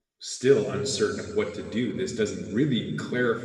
still uncertain of what to do this doesn't really